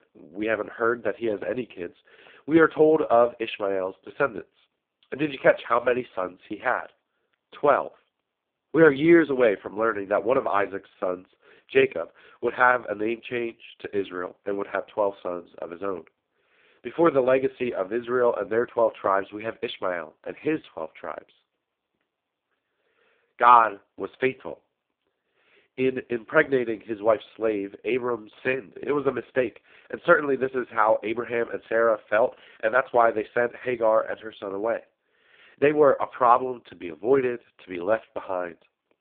we haven't heard that he has any kids, we are told of Ishmael's descendants. And did you catch how many sons he had? Twelve. We are years away from learning that one of Isaac's sons, Jacob, would have a name change to Israel and would have twelve sons of his own. Before the legacy of Israel and their twelve tribes, we have Ishmael and his twelve tribes. God was faithful. In impregnating his wife's slave, Abram sinned. It was a mistake. And certainly, this is how Abraham and Sarah felt, and that's why they sent Hagar and her son away. They were a problem to be avoided, to be left behind,